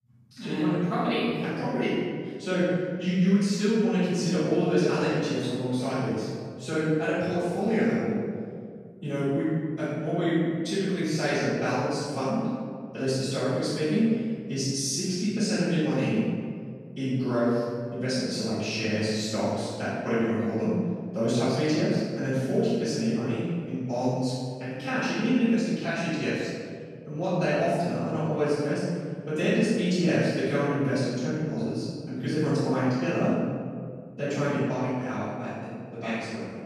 So and you want to property and property. So you you would still want to consider all of those other ETFs alongside these. So at a portfolio level, you know, we uh, what we typically say is a balanced fund, at least historically speaking, is sixty percent of your money in growth investments so like shares stocks that whatever you want to call them those types of ETFs and then 40% of your money in bonds and cash you can even invest in cash ETFs and what they often are they're not always the case but they're just ETFs that go and invest in term deposits and because everyone's buying together they try and get buying power at the, the banks or whatever